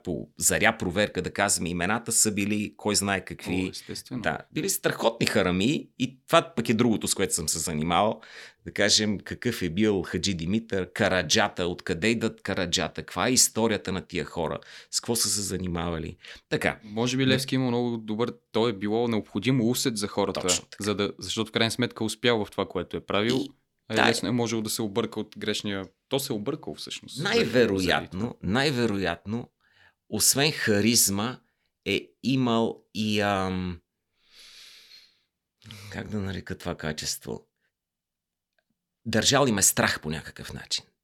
по заря проверка да казваме имената, са били, кой знае какви. О, да, били страхотни харами и това пък е другото, с което съм се занимавал. Да кажем, какъв е бил Хаджи Димитър, караджата, откъде идват караджата, каква е историята на тия хора, с какво са се занимавали. Така. Може би Левски има не... е много добър, то е било необходимо усет за хората, за да... защото в крайна сметка успял в това, което е правил. И... Е, лесно е можел да се обърка от грешния... То се объркал, всъщност. Най-вероятно, най-вероятно, освен харизма, е имал и... Ам... Как да нарека това качество? Държал им е страх по някакъв начин.